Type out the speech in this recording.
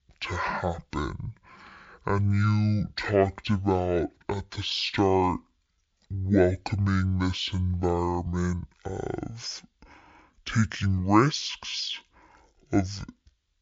to happen? And you talked about at the start welcoming this environment of taking risks, of